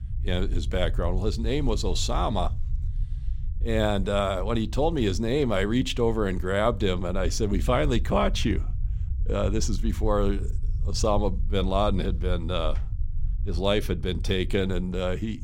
his background. Well, his name was Osama, and uh, when he told me his name, I reached over and grabbed him, and I said, We finally caught you. Uh, this is before Osama bin Laden had been, uh, his life had been taken, and uh, he,